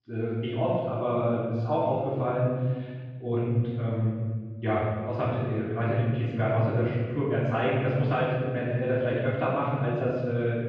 Äh, nicht oft, aber ähm, ist auch aufgefallen und ähm, ja, außerhalb weiterhin Notizen werden, halt außerhalb der Struktur mehr zeigen. Das muss er halt in der NFL dann vielleicht öfter machen, als das